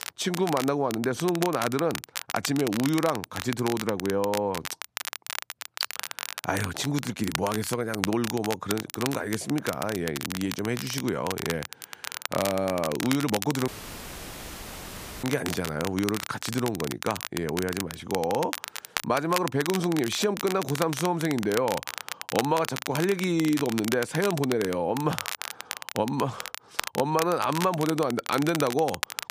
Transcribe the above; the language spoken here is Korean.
친구 만나고 왔는데 수능 본 아들은 아침에 우유랑 같이 들어오더라고요. 아유, 친구들끼리 뭐 하겠어. 그냥 놀고 뭐 그런, 그런 거 알겠습니까? 예, 좀 이해 좀 해주시고요. 예. 아, 우유를 먹고 들어온 게 아니잖아요. 우유를 같이 들어온 거니까. 예, 오해하지 마시고. 마지막으로 백은숙님 시험 끝난 고3 수험생인데요. 엄마가 자꾸 할 얘기도 없는데 사연 보내래요. 엄마, 엄마. 엄마는 앞만 보내도 안, 안 된다고